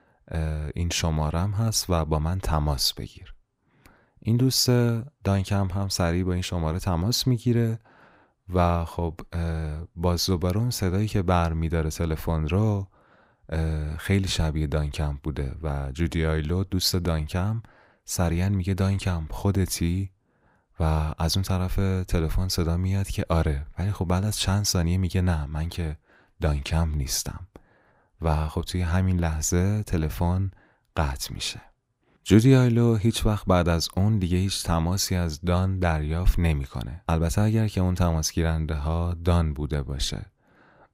این شمارم هست و با من تماس بگیر این دوست دانکم هم سریع با این شماره تماس میگیره و خب باز زبرون صدایی که بر میداره تلفن رو خیلی شبیه دانکم بوده و جودی آیلو دوست دانکم سریعا میگه دانکم خودتی و از اون طرف تلفن صدا میاد که آره ولی خب بعد از چند ثانیه میگه نه من که دانکم نیستم و خب توی همین لحظه تلفن قطع میشه جودی آیلو هیچ وقت بعد از اون دیگه هیچ تماسی از دان دریافت نمیکنه. البته اگر که اون تماس گیرنده ها دان بوده باشه